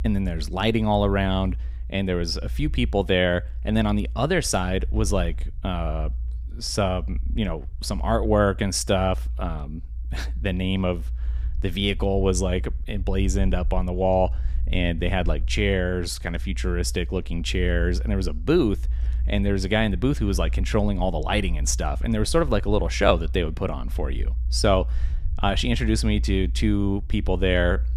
and then there's lighting all around and there was a few people there and then on the other side was like uh, some you know some artwork and stuff um, the name of the vehicle was like emblazoned up on the wall and they had like chairs, kind of futuristic looking chairs. And there was a booth, and there was a guy in the booth who was like controlling all the lighting and stuff. And there was sort of like a little show that they would put on for you. So uh, she introduced me to two people there